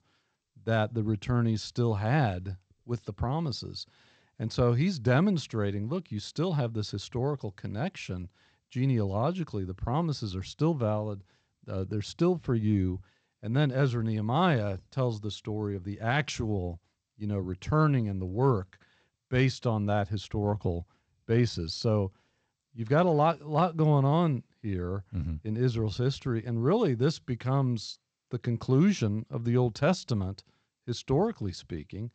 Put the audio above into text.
that the returnees still had with the promises, and so he's demonstrating. Look, you still have this historical connection genealogically the promises are still valid uh, they're still for you and then ezra and nehemiah tells the story of the actual you know returning and the work based on that historical basis so you've got a lot, a lot going on here mm-hmm. in israel's history and really this becomes the conclusion of the old testament historically speaking